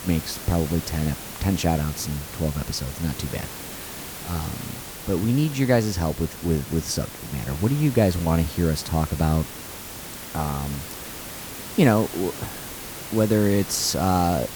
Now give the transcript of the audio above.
makes probably 10, 10 shout outs in 12 episodes. Not too bad. Um, but we need your guys' help with, with, with subject matter. What do you guys want to hear us talk about? Um, You know. W- whether it's uh,